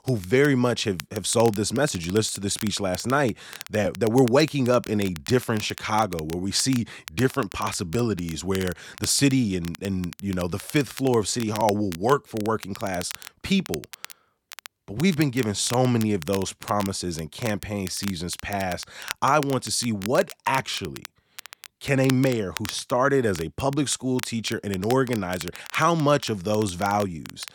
who very much have, have sold this message. You listened to the speech last night that, that we're waking up in a different Chicago where we see different possibilities where the city and and you know the fifth floor of City Hall will work for working class people. But we've been given so many of those promises and campaign seasons past. I want to see what actually can a mayor who started as a public school teacher and an organizer how much of those values